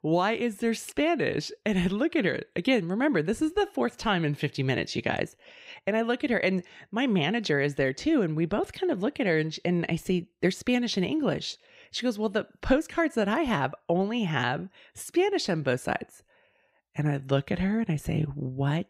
why is there Spanish? And I look at her again. Remember, this is the fourth time in 50 minutes, you guys. And I look at her, and my manager is there too. And we both kind of look at her and, she, and I see there's Spanish and English. She goes, Well, the postcards that I have only have Spanish on both sides. And I look at her and I say, What